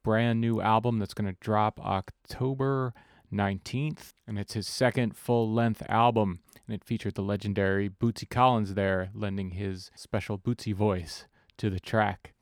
brand new album that's going to drop October nineteenth, and it's his second full length album. And it featured the legendary Bootsy Collins there, lending his special Bootsy voice. To the track.